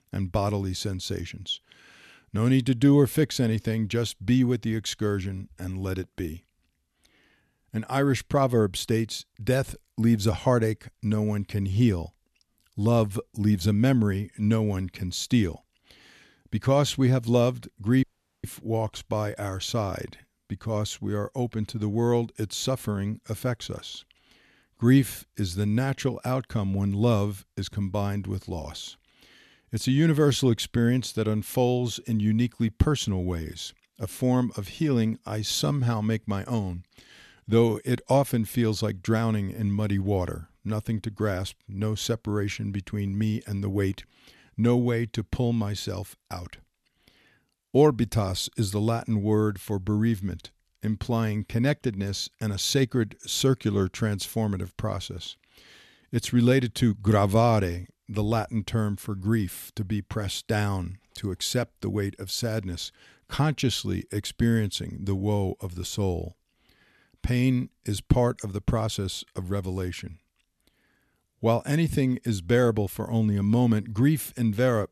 and bodily sensations. No need to do or fix anything, just be with the excursion and let it be. An Irish proverb states Death leaves a heartache no one can heal, love leaves a memory no one can steal. Because we have loved, grief walks by our side. Because we are open to the world, its suffering affects us. Grief is the natural outcome when love is combined with loss. It's a universal experience that unfolds in uniquely personal ways, a form of healing I somehow make my own, though it often feels like drowning in muddy water, nothing to grasp, no separation between me and the weight, no way to pull myself out. Orbitas is the Latin word for bereavement, implying connectedness and a sacred circular transformative process. It's related to gravare, the Latin term for grief, to be pressed down, to accept the weight of sadness, consciously experiencing the woe of the soul. Pain is part of the process of revelation. While anything is bearable for only a moment, grief